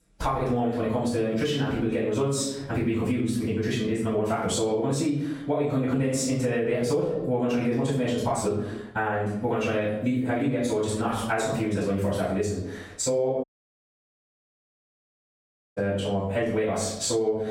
topic at the moment when it comes to nutrition and people getting results and people being confused. We think nutrition is the number one factor. So we're going to see what we can kind of condense into the episode. We're going to try to give you as much information as possible, and we're going to try to leave have you leaving the episode just not as confused as when you first started listening. So you know health and weight loss so